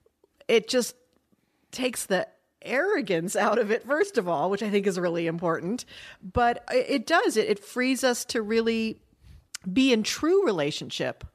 it just takes the arrogance out of it first of all, which I think is really important. But it does It, it frees us to really be in true relationship